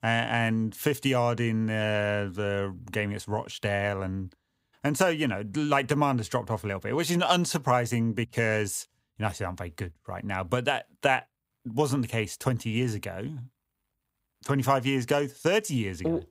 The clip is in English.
Uh, and fifty odd in uh, the game against Rochdale, and and so you know, like demand has dropped off a little bit, which is unsurprising because, you know, I'm i sound very good right now. But that that wasn't the case twenty years ago, twenty five years ago, thirty years ago.